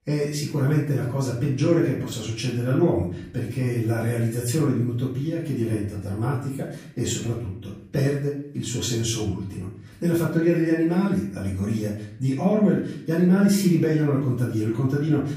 è sicuramente la cosa peggiore che possa succedere all'uomo perché è la realizzazione di un'utopia che diventa drammatica e soprattutto perde il suo senso ultimo. Nella fattoria degli animali, l'allegoria di Orwell, gli animali si ribellano al contadino. Il contadino